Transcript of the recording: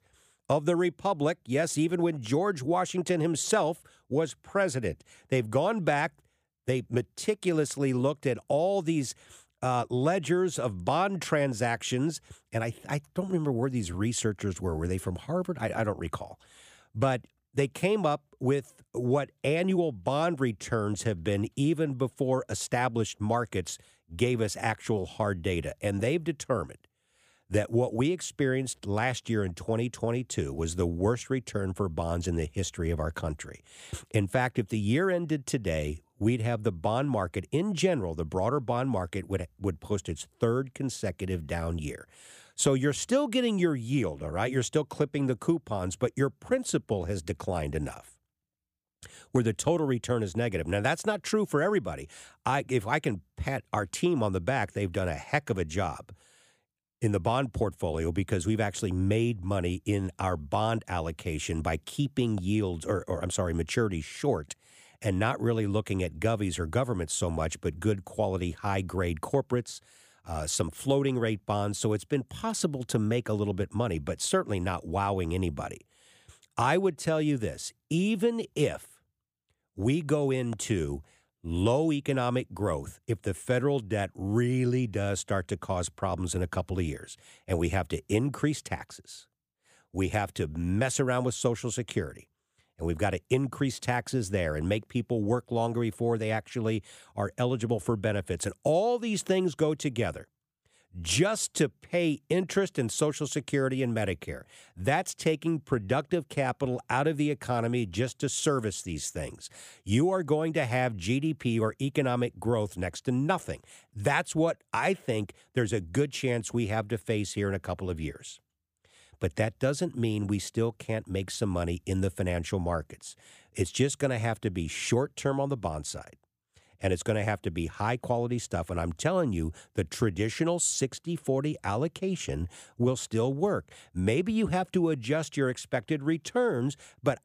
of the Republic. Yes, even when George Washington himself was president. They've gone back, they meticulously looked at all these uh, ledgers of bond transactions. And I, I don't remember where these researchers were. Were they from Harvard? I, I don't recall. But they came up with what annual bond returns have been even before established markets. Gave us actual hard data, and they've determined that what we experienced last year in 2022 was the worst return for bonds in the history of our country. In fact, if the year ended today, we'd have the bond market in general, the broader bond market would, would post its third consecutive down year. So you're still getting your yield, all right? You're still clipping the coupons, but your principal has declined enough where the total return is negative. now, that's not true for everybody. I if i can pat our team on the back, they've done a heck of a job in the bond portfolio because we've actually made money in our bond allocation by keeping yields, or, or i'm sorry, maturity short and not really looking at govies or governments so much, but good quality high-grade corporates, uh, some floating rate bonds, so it's been possible to make a little bit money, but certainly not wowing anybody. i would tell you this, even if, we go into low economic growth if the federal debt really does start to cause problems in a couple of years. And we have to increase taxes. We have to mess around with Social Security. And we've got to increase taxes there and make people work longer before they actually are eligible for benefits. And all these things go together. Just to pay interest in Social Security and Medicare. That's taking productive capital out of the economy just to service these things. You are going to have GDP or economic growth next to nothing. That's what I think there's a good chance we have to face here in a couple of years. But that doesn't mean we still can't make some money in the financial markets. It's just going to have to be short term on the bond side. And it's going to have to be high quality stuff. And I'm telling you, the traditional 60 40 allocation will still work. Maybe you have to adjust your expected returns, but